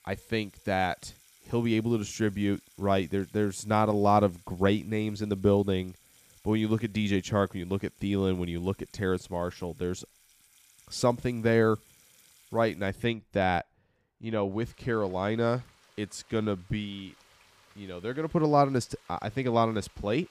i think that he'll be able to distribute right there. There's not a lot of great names in the building, but when you look at DJ Chark, when you look at Thielen, when you look at Terrence Marshall, there's something there. Right. And I think that, you know, with Carolina, it's going to be, you know, they're going to put a lot on this. I think a lot on this plate.